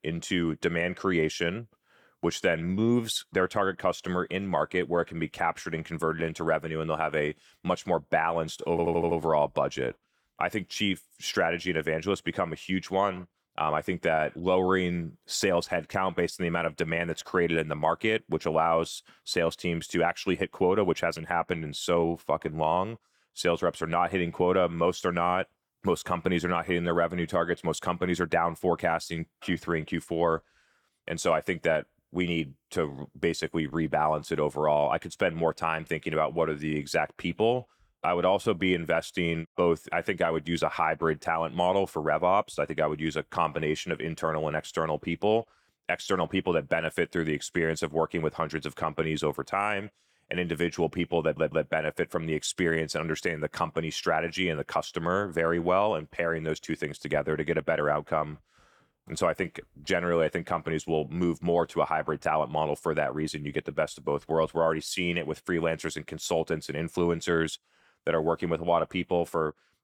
into demand creation which then moves their target customer in market where it can be captured and converted into revenue and they'll have a much more balanced overall budget i think chief strategy and evangelists become a huge one um, i think that lowering sales headcount based on the amount of demand that's created in the market which allows sales teams to actually hit quota which hasn't happened in so fucking long sales reps are not hitting quota most are not most companies are not hitting their revenue targets. Most companies are down forecasting Q3 and Q4. And so I think that we need to basically rebalance it overall. I could spend more time thinking about what are the exact people. I would also be investing both, I think I would use a hybrid talent model for RevOps. I think I would use a combination of internal and external people, external people that benefit through the experience of working with hundreds of companies over time. And individual people that benefit from the experience and understand the company strategy and the customer very well, and pairing those two things together to get a better outcome. And so, I think generally, I think companies will move more to a hybrid talent model for that reason. You get the best of both worlds. We're already seeing it with freelancers and consultants and influencers that are working with a lot of people for